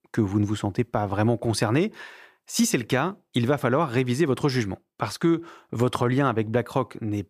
que vous ne vous sentez pas vraiment concerné. Si c'est le cas, il va falloir réviser votre jugement. Parce que votre lien avec BlackRock n'est